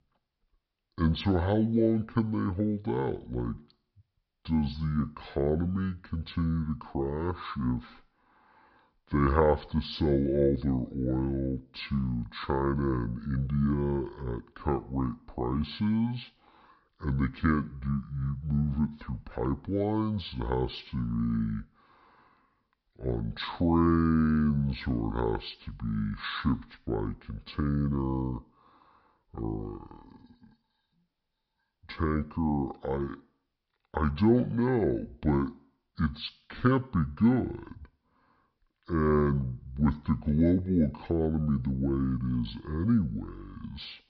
and so how long can they hold out? Like, does the economy continue to crash if? They have to sell all their oil to China and India at cut rate prices, and they can't do. You move it through pipelines; it has to be on trains, or it has to be shipped by container or tanker. I I don't know, but it can't be good. And with the global economy the way it is, anyways,